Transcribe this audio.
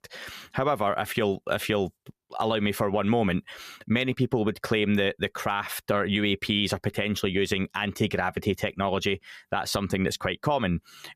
However, if you'll, if you'll allow me for one moment, many people would claim that the craft or uaps are potentially using anti-gravity technology that's something that's quite common